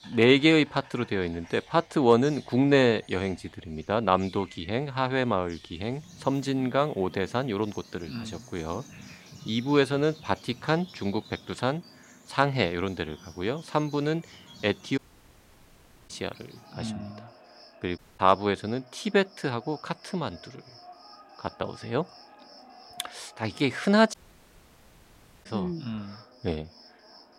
네 개의 파트로 되어 있는데, 파트 1은 국내 여행지들입니다. 남도기행, 하회마을기행, 섬진강, 오대산, 요런 곳들을 가셨고요. 음. 2부에서는 바티칸, 중국 백두산, 상해, 요런 데를 가고요. 3부는 에티오피아하고 인도네시아를 가십니다. 음. 그리고 4부에서는 티베트하고 카트만두를 갔다 오세요. 다 이게 흔하지 점에서, 음. 네.